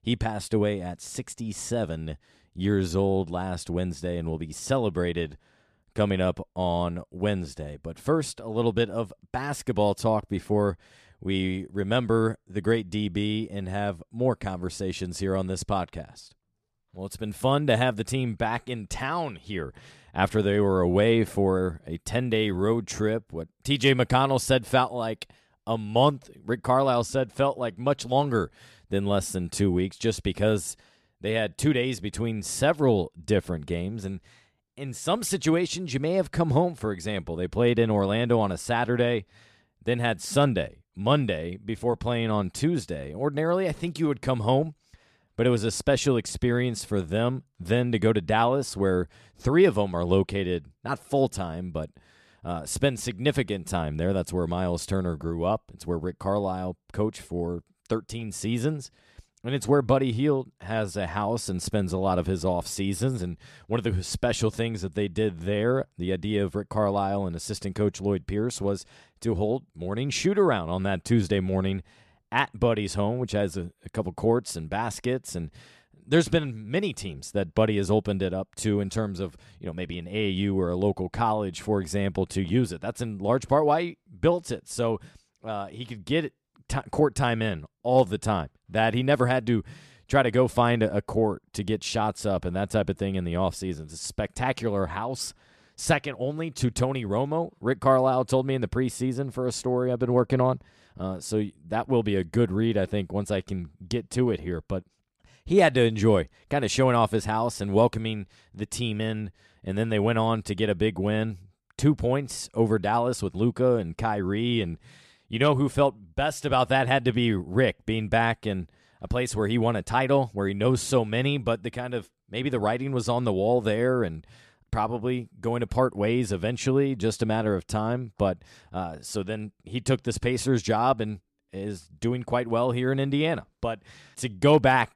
He passed away at 67 years old last Wednesday and will be celebrated. Coming up on Wednesday. But first, a little bit of basketball talk before we remember the great DB and have more conversations here on this podcast. Well, it's been fun to have the team back in town here after they were away for a 10 day road trip. What TJ McConnell said felt like a month, Rick Carlisle said felt like much longer than less than two weeks just because they had two days between several different games. And in some situations, you may have come home. For example, they played in Orlando on a Saturday, then had Sunday, Monday, before playing on Tuesday. Ordinarily, I think you would come home, but it was a special experience for them. Then to go to Dallas, where three of them are located, not full time, but uh, spend significant time there. That's where Miles Turner grew up, it's where Rick Carlisle coached for 13 seasons. And it's where Buddy Heald has a house and spends a lot of his off-seasons. And one of the special things that they did there, the idea of Rick Carlisle and assistant coach Lloyd Pierce, was to hold morning shoot-around on that Tuesday morning at Buddy's home, which has a, a couple courts and baskets. And there's been many teams that Buddy has opened it up to in terms of you know maybe an AAU or a local college, for example, to use it. That's in large part why he built it, so uh, he could get it. Court time in all the time that he never had to try to go find a court to get shots up and that type of thing in the offseason. It's a spectacular house. Second only to Tony Romo. Rick Carlisle told me in the preseason for a story I've been working on. Uh, so that will be a good read, I think, once I can get to it here. But he had to enjoy kind of showing off his house and welcoming the team in. And then they went on to get a big win. Two points over Dallas with Luca and Kyrie and. You know who felt best about that had to be Rick, being back in a place where he won a title, where he knows so many, but the kind of maybe the writing was on the wall there and probably going to part ways eventually, just a matter of time. But uh, so then he took this Pacers job and is doing quite well here in Indiana. But to go back